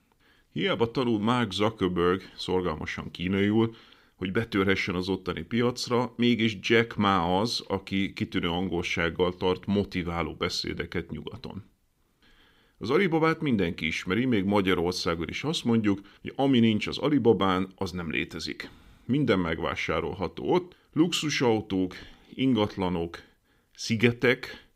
Hiába tanul Mark Zuckerberg, szorgalmasan kínőjül, hogy betörhessen az ottani piacra, mégis Jack Ma az, aki kitűnő angolsággal tart motiváló beszédeket nyugaton. Az Alibabát mindenki ismeri, még Magyarországon is azt mondjuk, hogy ami nincs az Alibabán, az nem létezik. Minden megvásárolható ott, luxusautók, ingatlanok, szigetek,